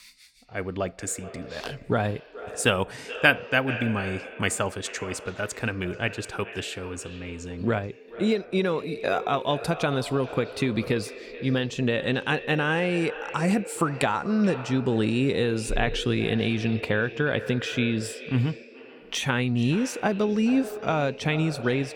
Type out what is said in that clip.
i would like to see do that right so that that would be my my selfish choice, but that's kind of moot. I just hope the show is amazing, right? You, you know, I'll, I'll touch on this real quick too because you mentioned it, and I and I I had forgotten that Jubilee is actually an Asian character. I think she's mm-hmm. Chinese, I believe, uh, Chinese